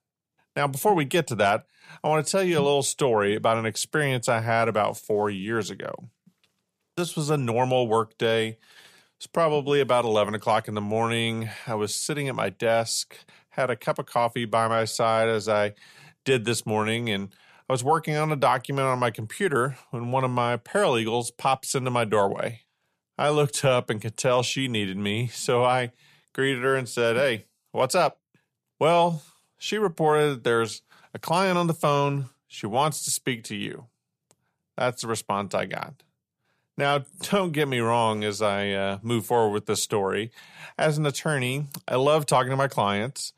Now, before we get to that, I want to tell you a little story about an experience I had about four years ago. This was a normal work day. It was probably about 11 o'clock in the morning. I was sitting at my desk, had a cup of coffee by my side as I did this morning, and I was working on a document on my computer when one of my paralegals pops into my doorway. I looked up and could tell she needed me, so I greeted her and said, Hey, what's up? Well, she reported that there's a client on the phone. She wants to speak to you. That's the response I got now don't get me wrong as i uh, move forward with this story as an attorney i love talking to my clients